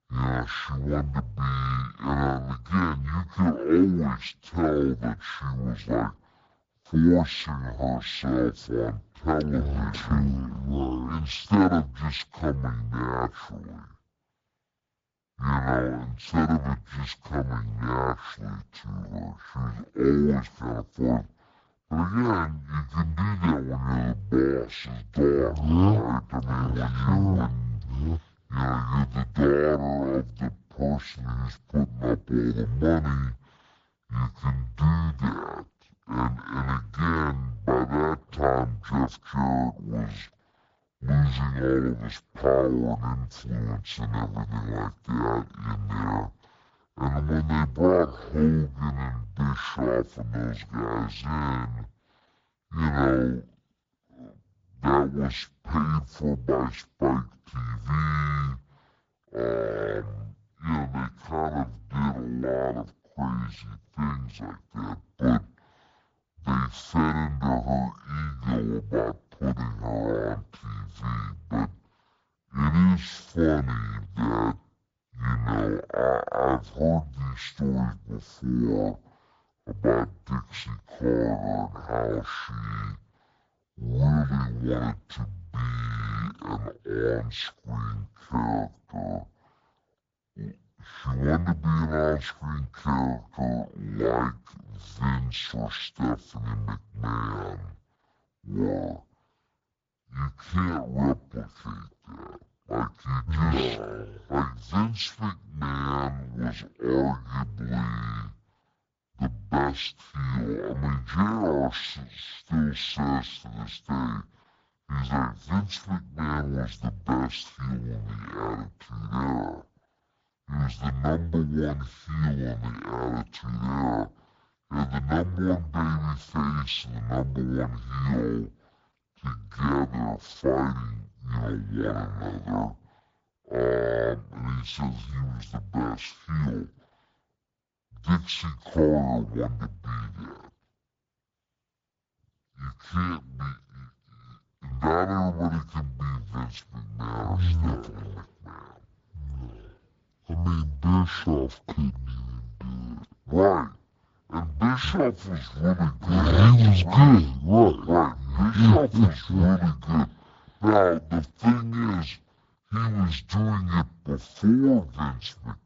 you know she wanted to be and again you could always tell that she was like forcing herself on television it, right. instead of just coming naturally you know, instead of it just coming naturally to her, she was always kind of forced. But again, you can do that when you're the boss's daughter, yeah. right? I mean, yeah, when sure. you when yeah. you know you're the daughter of the person who's putting up all the money, you can do that. And and again, by that time, Jeff Jarrett was losing all of his power and influence and everything like that in there. And when they brought Hogan and Bischoff and those guys in, you know, that was paid for by Spike TV. Um, you know, they kind of did a lot of crazy things like that. But they fed into her ego about putting her on TV. But it is funny that you know I, i've heard these stories before about dixie carter and how she really wanted to be an on-screen character she wanted to be an on-screen character like vince or stephanie mcmahon were you can't replicate that like you just no. like vince mcmahon was arguably the best heel i mean jr still says to this day he's like vince mcmahon was the best heel in the attitude era he was the number one heel in the attitude era he had the number one baby face and the number one heel together fighting you know one another um, and he says he was the best heel. Dixie Carter wanted to be that. You can't be. Not everybody can be Vince McMahon or no, Stephanie McMahon. No, I mean Bischoff couldn't even do it. Right, and Bischoff was really good. Yeah, he was three. good, right? Right. Bischoff was really good. Now the thing is, he was doing it before Vince